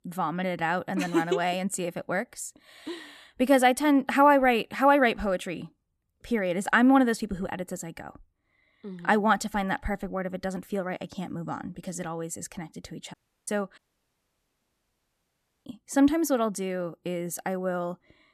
vomit it out and then run away and see if it works because i tend how i write how i write poetry period is i'm one of those people who edits as i go Mm-hmm. I want to find that perfect word if it doesn't feel right I can't move on because it always is connected to each other. So Sometimes what I'll do is I will